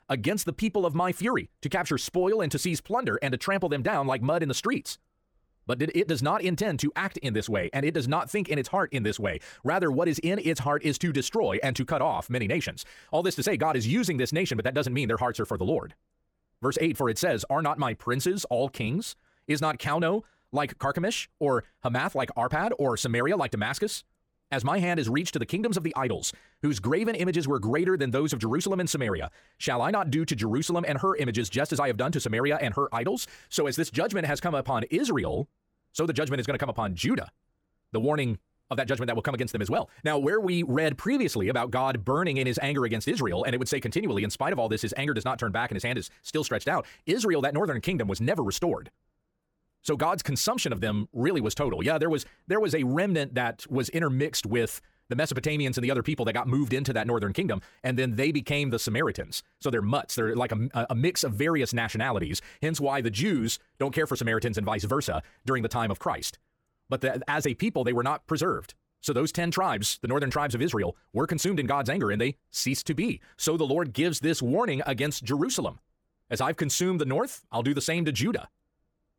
against the people of my fury to capture spoil and to seize plunder and to trample them down like mud in the streets. But did, it does not intend to act in this way, and it does not think in its heart in this way. Rather, what is in its heart is to destroy and to cut off many nations. All this to say, God is using this nation, but that doesn't mean their hearts are for the Lord. Verse 8 For it says, Are not my princes all kings? Is not Kauno like Carchemish, or Hamath like Arpad, or Samaria like Damascus? As my hand is reached to the kingdoms of the idols, whose graven images were greater than those of Jerusalem and Samaria, shall I not do to Jerusalem and her images just as I have done to Samaria and her idols? So, as this judgment has come upon Israel, so the judgment is going to come upon Judah. The warning of that judgment that will come against them as well. Now, where we read previously about God burning in his anger against Israel, and it would say continually in spite of all this his anger does not turn back and his hand is still stretched out, Israel, that northern kingdom was never restored. So God's consumption of them really was total. Yeah, there was there was a remnant that was intermixed with the Mesopotamians and the other people that got moved into that northern kingdom, and then they became the Samaritans. So they're mutts. They're like a, a mix of various nationalities, hence why the Jews don't care for Samaritans and vice versa during the time of Christ. But the, as a people, they were not preserved. So those 10 tribes, the northern tribes of Israel, were consumed in God's anger and they cease to be so the lord gives this warning against jerusalem as i've consumed the north i'll do the same to judah